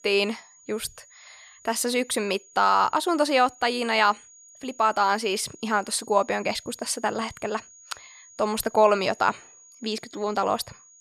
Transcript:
just tässä syksyn mittaa asuntosijoittajina ja flipataan siis ihan tuossa Kuopion keskustassa tällä hetkellä tuommoista kolmiota 50-luvun talosta.